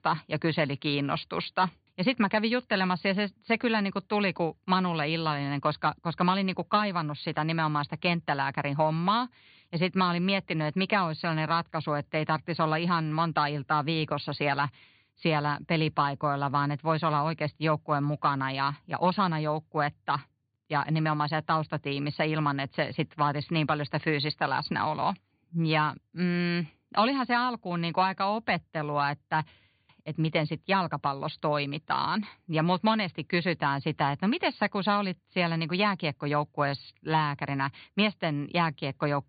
ja kyseli kiinnostusta. Ja sitten mä kävin juttelemassa ja se, se kyllä niinku tuli kuin Manulle illallinen, koska, koska mä olin niinku kaivannut sitä nimenomaan sitä kenttälääkärin hommaa. Ja sitten mä olin miettinyt, että mikä olisi sellainen ratkaisu, että ei tarvitsisi olla ihan monta iltaa viikossa siellä, siellä pelipaikoilla, vaan että voisi olla oikeasti joukkueen mukana ja, ja osana joukkuetta ja nimenomaan siellä taustatiimissä ilman, että se sit vaatisi niin paljon sitä fyysistä läsnäoloa. Ja mm, olihan se alkuun niinku aika opettelua, että, et miten sit jalkapallossa toimitaan. Ja monesti kysytään sitä, että no miten sä, kun sä olit siellä niin lääkärinä, miesten